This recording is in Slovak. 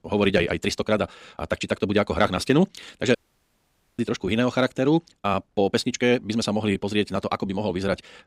hovoriť aj, aj 300 krát a, a, tak či tak to bude ako hrách na stenu. Takže ľady trošku iného charakteru a po pesničke by sme sa mohli pozrieť na to, ako by mohol vyzerať